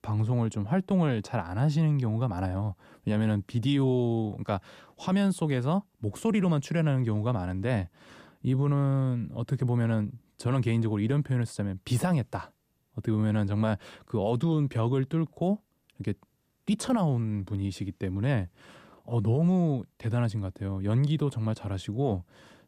방송을 좀 활동을 잘안 하시는 경우가 많아요. 왜냐하면 비디오, 그러니까 화면 속에서 목소리로만 출연하는 경우가 많은데. 이 분은 어떻게 보면은, 저는 개인적으로 이런 표현을 쓰자면, 비상했다. 어떻게 보면은 정말 그 어두운 벽을 뚫고 이렇게 뛰쳐나온 분이시기 때문에, 어, 너무 대단하신 것 같아요. 연기도 정말 잘하시고,